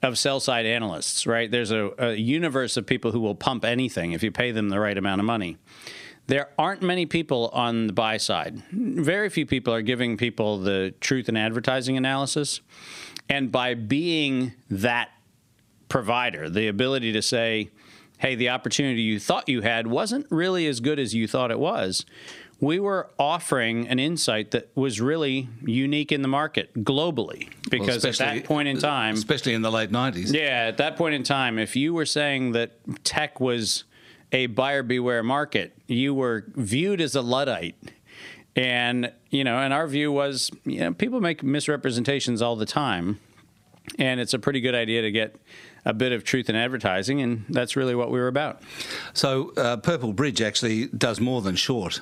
of sell-side analysts, right? There's a, a universe of people who will pump anything if you pay them the right amount of money. There aren't many people on the buy side. Very few people are giving people the truth in advertising analysis. And by being that provider the ability to say hey the opportunity you thought you had wasn't really as good as you thought it was we were offering an insight that was really unique in the market globally because well, at that point in time especially in the late 90s yeah at that point in time if you were saying that tech was a buyer beware market you were viewed as a luddite and you know and our view was you know people make misrepresentations all the time and it's a pretty good idea to get a bit of truth in advertising, and that's really what we were about. So, uh, Purple Bridge actually does more than short.